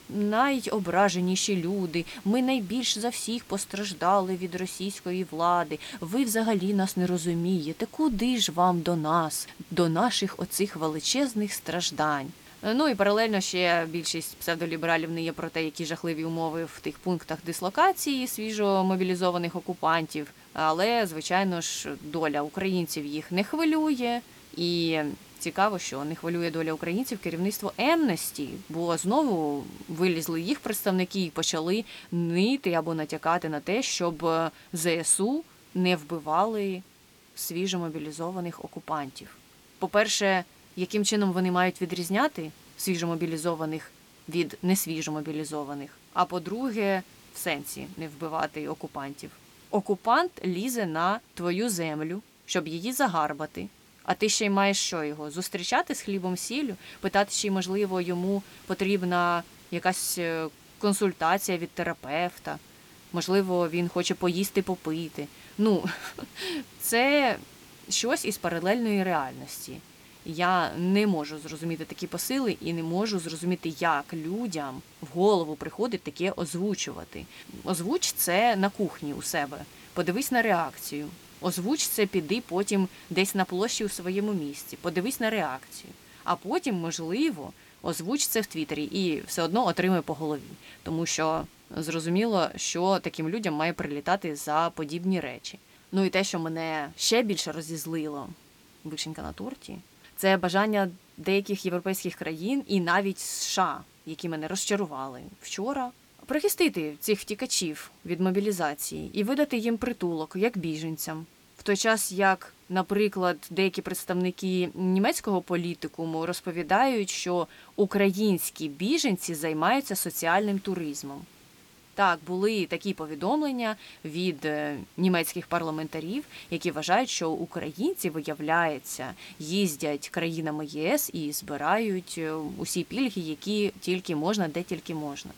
найображеніші люди, ми найбільш за всіх постраждали від російської влади. Ви взагалі нас не розумієте. Куди ж вам до нас, до наших оцих величезних страждань? Ну і паралельно ще більшість псевдолібералів не є про те, які жахливі умови в тих пунктах дислокації свіжо мобілізованих окупантів. Але, звичайно ж, доля українців їх не хвилює. І цікаво, що не хвилює доля українців керівництво Емності, бо знову вилізли їх представники і почали нити або натякати на те, щоб ЗСУ не вбивали свіжо мобілізованих окупантів. По-перше, яким чином вони мають відрізняти свіжомобілізованих від несвіжомобілізованих? А по-друге, в сенсі не вбивати окупантів. Окупант лізе на твою землю, щоб її загарбати, а ти ще й маєш що його? Зустрічати з хлібом-сіллю, питати, чи можливо йому потрібна якась консультація від терапевта, можливо, він хоче поїсти попити. Ну, Це щось із паралельної реальності. Я не можу зрозуміти такі посили і не можу зрозуміти, як людям в голову приходить таке озвучувати. Озвуч це на кухні у себе, подивись на реакцію. Озвуч це, піди потім десь на площі у своєму місці. Подивись на реакцію. А потім, можливо, озвуч це в Твіттері і все одно отримай по голові, тому що зрозуміло, що таким людям має прилітати за подібні речі. Ну і те, що мене ще більше розізлило, вишенька на торті, це бажання деяких європейських країн і навіть США, які мене розчарували вчора, прихистити цих втікачів від мобілізації і видати їм притулок як біженцям, в той час, як, наприклад, деякі представники німецького політикуму розповідають, що українські біженці займаються соціальним туризмом. Так, були такі повідомлення від німецьких парламентарів, які вважають, що українці, виявляється, їздять країнами ЄС і збирають усі пільги, які тільки можна, де тільки можна?